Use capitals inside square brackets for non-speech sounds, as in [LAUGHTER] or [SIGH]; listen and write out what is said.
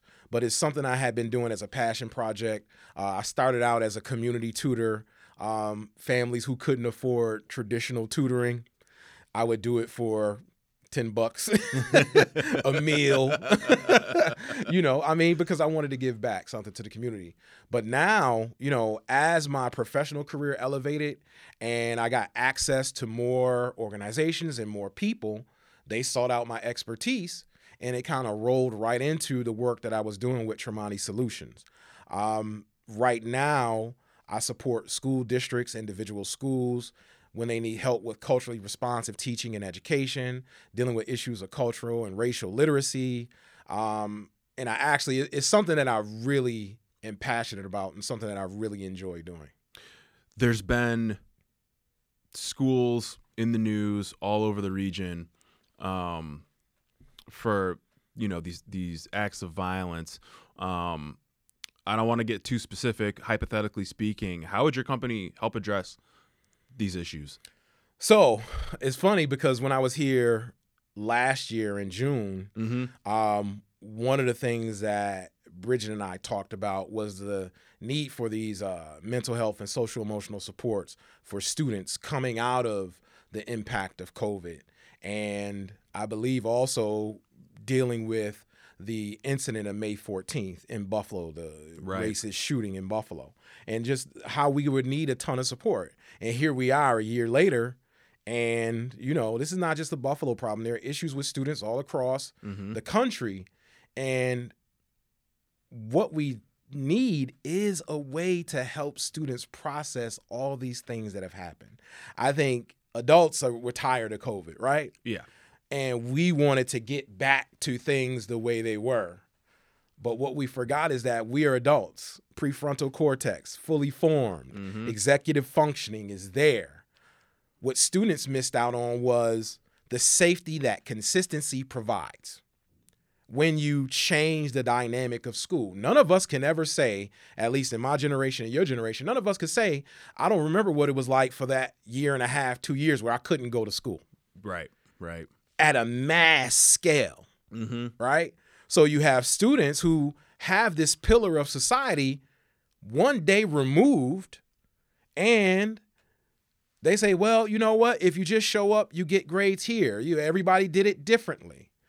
But it's something I had been doing as a passion project. Uh, I started out as a community tutor. Um, families who couldn't afford traditional tutoring, I would do it for ten bucks [LAUGHS] a meal. [LAUGHS] you know, I mean, because I wanted to give back something to the community. But now, you know, as my professional career elevated and I got access to more organizations and more people, they sought out my expertise, and it kind of rolled right into the work that I was doing with Tremonti Solutions. Um, right now i support school districts individual schools when they need help with culturally responsive teaching and education dealing with issues of cultural and racial literacy um, and i actually it's something that i really am passionate about and something that i really enjoy doing there's been schools in the news all over the region um, for you know these these acts of violence um, I don't want to get too specific, hypothetically speaking. How would your company help address these issues? So it's funny because when I was here last year in June, mm-hmm. um, one of the things that Bridget and I talked about was the need for these uh, mental health and social emotional supports for students coming out of the impact of COVID. And I believe also dealing with the incident of May 14th in Buffalo the right. racist shooting in Buffalo and just how we would need a ton of support and here we are a year later and you know this is not just the buffalo problem there are issues with students all across mm-hmm. the country and what we need is a way to help students process all these things that have happened i think adults are we're tired of covid right yeah and we wanted to get back to things the way they were but what we forgot is that we are adults prefrontal cortex fully formed mm-hmm. executive functioning is there what students missed out on was the safety that consistency provides when you change the dynamic of school none of us can ever say at least in my generation and your generation none of us could say i don't remember what it was like for that year and a half two years where i couldn't go to school right right at a mass scale, mm-hmm. right? So you have students who have this pillar of society one day removed, and they say, Well, you know what? If you just show up, you get grades here. You, everybody did it differently.